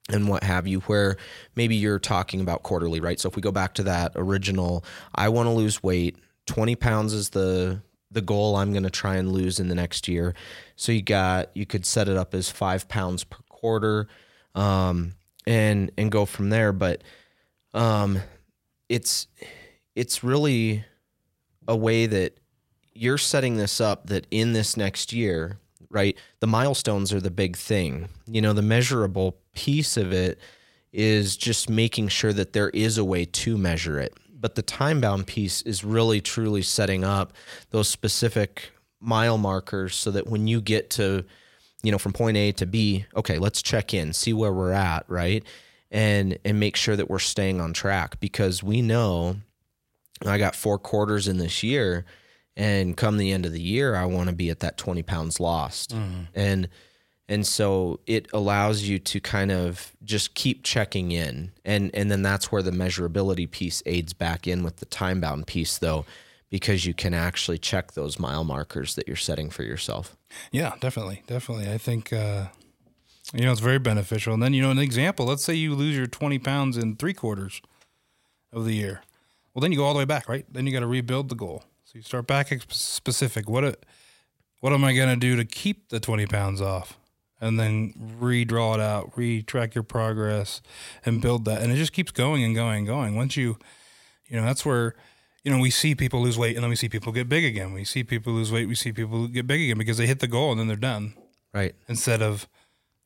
and what have you, where maybe you're talking about quarterly, right? So if we go back to that original, I want to lose weight. Twenty pounds is the, the goal I'm going to try and lose in the next year. So you got you could set it up as five pounds per quarter. Um, and, and go from there. But um, it's, it's really a way that you're setting this up that in this next year, right? The milestones are the big thing. You know, the measurable piece of it is just making sure that there is a way to measure it. But the time bound piece is really, truly setting up those specific mile markers so that when you get to, you know, from point A to B, okay, let's check in, see where we're at, right? And and make sure that we're staying on track because we know I got four quarters in this year and come the end of the year I want to be at that 20 pounds lost. Mm-hmm. And and so it allows you to kind of just keep checking in. And and then that's where the measurability piece aids back in with the time bound piece though, because you can actually check those mile markers that you're setting for yourself. Yeah, definitely, definitely. I think uh, you know it's very beneficial. And then you know, an example. Let's say you lose your twenty pounds in three quarters of the year. Well, then you go all the way back, right? Then you got to rebuild the goal. So you start back specific. What it what am I gonna do to keep the twenty pounds off? And then redraw it out, retrack your progress, and build that. And it just keeps going and going and going. Once you, you know, that's where. You know, we see people lose weight, and then we see people get big again. We see people lose weight, we see people get big again because they hit the goal, and then they're done. Right. Instead of,